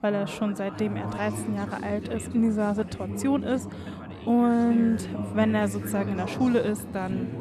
er schon seitdem er 13 Jahre alt ist in dieser Situation ist und mm. wenn er sozusagen in der Schule ist dann